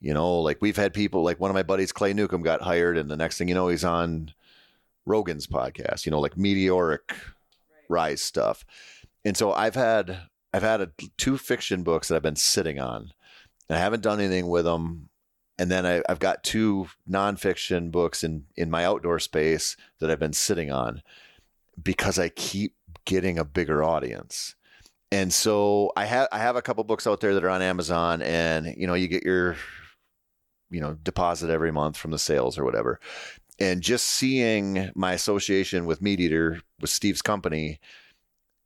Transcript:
you know, like we've had people like one of my buddies, Clay Newcomb got hired and the next thing you know, he's on Rogan's podcast, you know, like meteoric right. rise stuff. And so I've had, I've had a, two fiction books that I've been sitting on and I haven't done anything with them. And then I, I've got two nonfiction books in, in my outdoor space that I've been sitting on because I keep, getting a bigger audience and so i have i have a couple books out there that are on amazon and you know you get your you know deposit every month from the sales or whatever and just seeing my association with meat eater with steve's company